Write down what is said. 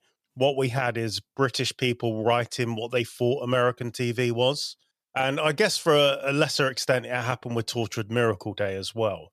what we had is British people writing what they thought American TV was. And I guess for a lesser extent it happened with Tortured Miracle Day as well.